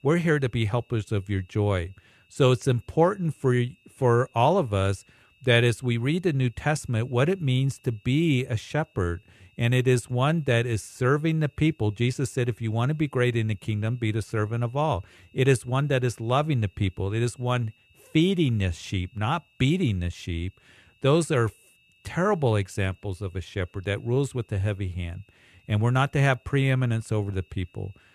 We're here to be helpers of your joy. So it's important for for all of us that as we read the New Testament, what it means to be a shepherd. And it is one that is serving the people. Jesus said, "If you want to be great in the kingdom, be the servant of all." It is one that is loving the people. It is one feeding the sheep, not beating the sheep. Those are f- terrible examples of a shepherd that rules with a heavy hand. And we're not to have preeminence over the people.